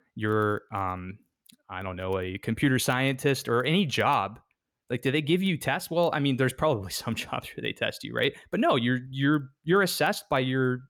you're um, I don't know a computer scientist or any job Like, do they give you tests? Well, I mean, there's probably some jobs where they test you, right? But no, you're you're you're assessed by your,